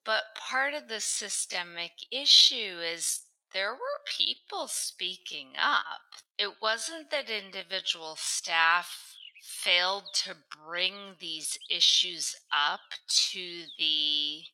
But part of the systemic issue is there were people speaking up. It wasn't that individual staff failed to bring these issues up to the